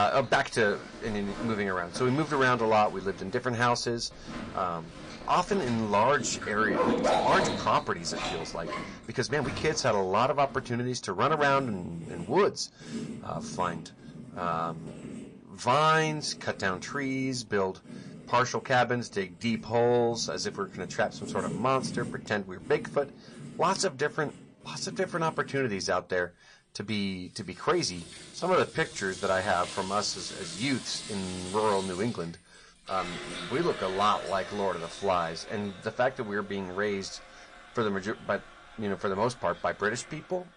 uh, back to in, in, moving around so we moved around a lot we lived in different houses um, often in large area like large properties it feels like because man we kids had a lot of opportunities to run around in, in woods uh, find um, vines cut down trees build Partial cabins, dig deep holes as if we're gonna trap some sort of monster. Pretend we're Bigfoot. Lots of different, lots of different opportunities out there to be to be crazy. Some of the pictures that I have from us as, as youths in rural New England, um, we look a lot like Lord of the Flies. And the fact that we were being raised for the but you know, for the most part, by British people,